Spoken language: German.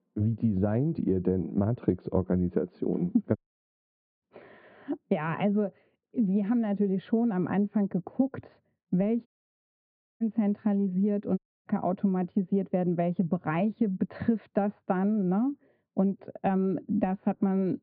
Wie designt ihr denn Matrix-Organisationen? Ganz ja, also. Wir haben natürlich schon am Anfang geguckt, welche sollen zentralisiert und stärker automatisiert werden, Welche Bereiche betrifft das dann. Ne? Und ähm, das hat man